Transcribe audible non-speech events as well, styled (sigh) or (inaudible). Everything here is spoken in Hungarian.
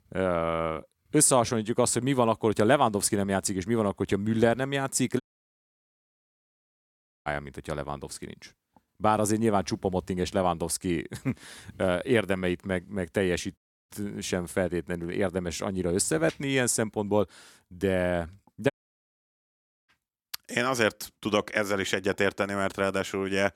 összehasonlítjuk azt, hogy mi van akkor, hogyha Lewandowski nem játszik, és mi van akkor, hogyha Müller nem játszik, pályán, mint hogyha Lewandowski nincs. Bár azért nyilván Csupa Motting és Lewandowski (laughs) érdemeit, meg, meg, teljesítményét sem feltétlenül érdemes annyira összevetni ilyen szempontból, de, de Én azért tudok ezzel is egyetérteni, mert ráadásul ugye